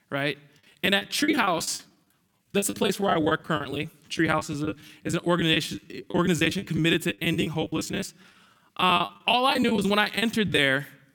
right and at treehouse that's the place where i work currently treehouse is, a, is an organization, organization committed to ending hopelessness uh, all i knew was when i entered there